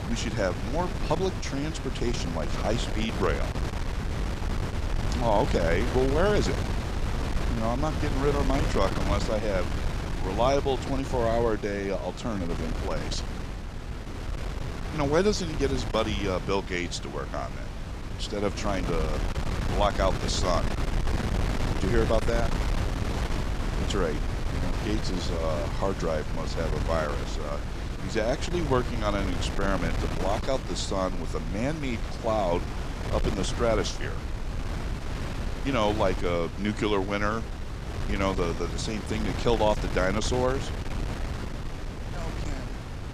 we should have more public transportation like high-speed rail. Oh, okay, well, where is it? you know, i'm not getting rid of my truck unless i have reliable 24-hour day alternative in place. you know, where doesn't he get his buddy uh, bill gates to work on that instead of trying to block out the sun? did you hear about that? That's right. You know, Gates' uh, hard drive must have a virus. Uh, he's actually working on an experiment to block out the sun with a man-made cloud up in the stratosphere. You know, like a nuclear winter? You know, the, the, the same thing that killed off the dinosaurs? No, Ken.